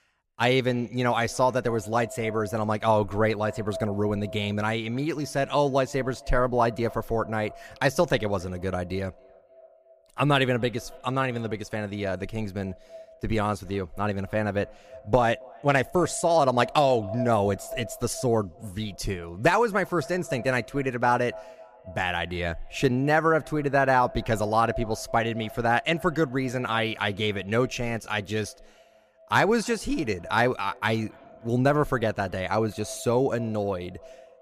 I even, you know, I saw that there was lightsabers, and I'm like, oh great, lightsaber's gonna ruin the game. And I immediately said, oh, lightsaber's a terrible idea for Fortnite. I still think it wasn't a good idea. I'm not even a biggest I'm not even the biggest fan of the uh, the Kingsman, to be honest with you. Not even a fan of it. But when I first saw it, I'm like, oh no, it's it's the sword v2. That was my first instinct. and I tweeted about it. Bad idea. Should never have tweeted that out because a lot of people spited me for that. And for good reason, I I gave it no chance. I just I was just heated. I, I I will never forget that day. I was just so annoyed